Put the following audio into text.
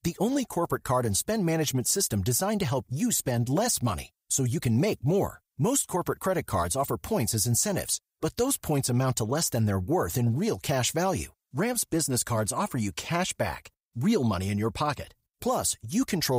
the only corporate card and spend management system designed to help you spend less money so you can make more most corporate credit cards offer points as incentives but those points amount to less than their worth in real cash value ramp's business cards offer you cash back Real money in your pocket. Plus, you